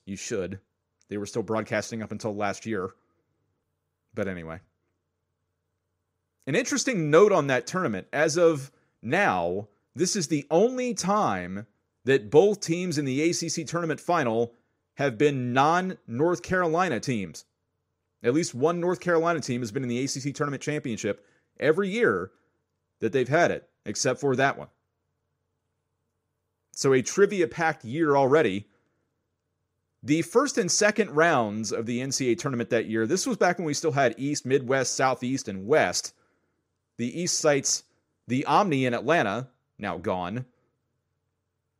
you should. They were still broadcasting up until last year, but anyway. An interesting note on that tournament, as of now, this is the only time that both teams in the ACC tournament final have been non North Carolina teams. At least one North Carolina team has been in the ACC tournament championship every year that they've had it, except for that one. So a trivia packed year already. The first and second rounds of the NCAA tournament that year, this was back when we still had East, Midwest, Southeast, and West. The East Sites, the Omni in Atlanta, now gone.